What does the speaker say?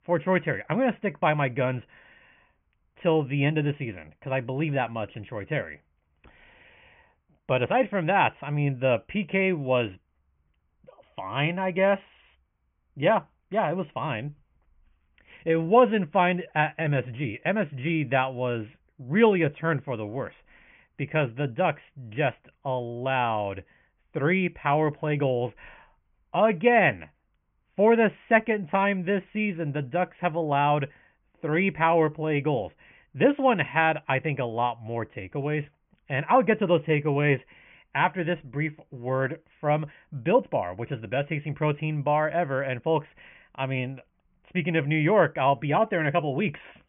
for Troy Terry. I'm going to stick by my guns till the end of the season because I believe that much in Troy Terry. But aside from that, I mean, the PK was fine, I guess. Yeah. Yeah, it was fine. It wasn't fine at MSG. MSG, that was really a turn for the worse because the ducks just allowed three power play goals again for the second time this season the ducks have allowed three power play goals this one had i think a lot more takeaways and i'll get to those takeaways after this brief word from built bar which is the best tasting protein bar ever and folks i mean speaking of new york i'll be out there in a couple of weeks